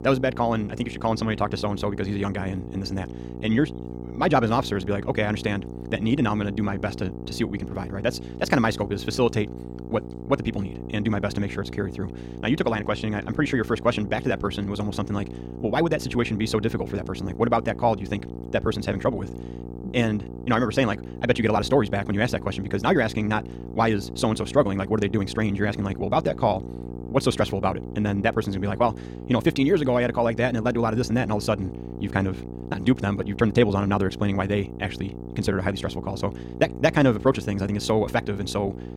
that was a bad call, and I think you should call in somebody to talk to so and so because he's a young guy and and this and that. And you're my job as an officer is to be like, Okay, I understand that need and now I'm gonna do my best to to see what we can provide, right? That's that's kind of my scope is facilitate what what the people need and do my best to make sure it's carried through. Now, you took a line of questioning. I, I'm pretty sure your first question back to that person was almost something like, well, why would that situation be so difficult for that person? Like, what about that call do you think that person's having trouble with? And, you know, I remember saying, like, I bet you get a lot of stories back when you ask that question because now you're asking not, why is so and so struggling? Like, what are they doing strange? You're asking, like, well, about that call, what's so stressful about it? And then that person's gonna be like, well, you know, 15 years ago, I had a call like that, and it led to a lot of this and that. And all of a sudden, you've kind of not duped them, but you've turned the tables on them. Now they're explaining why they actually considered a highly stressful call. So that that kind of approaches things, I think, is so effective and so